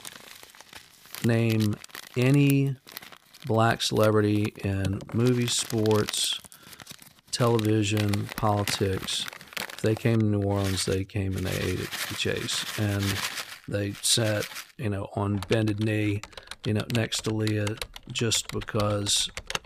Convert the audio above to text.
name any black celebrity in movies, sports, television, politics—if they came to New Orleans, they came and they ate at Turkey Chase and they sat, you know, on bended knee, you know, next to Leah, just because